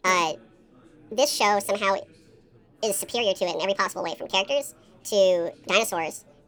Uh this show somehow. Is superior to it in every possible way, from characters to dinosaurs